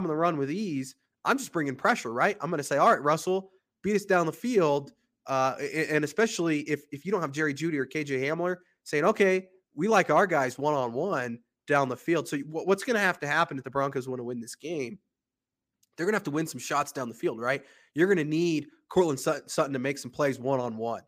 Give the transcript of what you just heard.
the run with ease i'm just bringing pressure right i'm going to say all right russell beat us down the field uh, and, and especially if, if you don't have jerry judy or kj hamler saying okay we like our guys one-on-one down the field so w- what's going to have to happen if the broncos want to win this game they're going to have to win some shots down the field, right? You're going to need Cortland Sutton to make some plays one on one